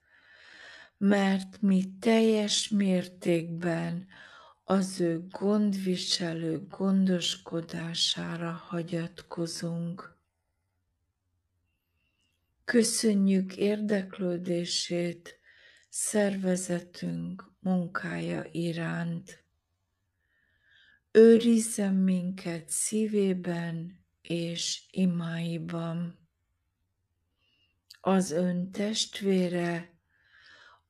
mert mi teljes mértékben az ő gondviselő gondoskodására hagyatkozunk. Köszönjük érdeklődését szervezetünk munkája iránt. Őrizem minket szívében és imáiban. Az ön testvére